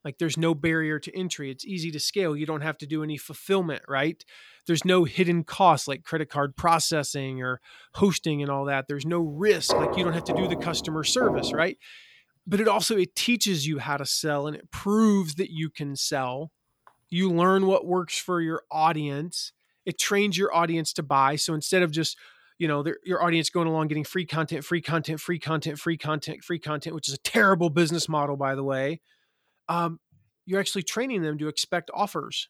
like there's no barrier to entry it's easy to scale you don't have to do any fulfillment right there's no hidden costs like credit card processing or hosting and all that there's no risk like you don't have to do the customer service right but it also it teaches you how to sell and it proves that you can sell you learn what works for your audience it trains your audience to buy so instead of just you know their, your audience going along getting free content, free content free content free content free content free content which is a terrible business model by the way um, you're actually training them to expect offers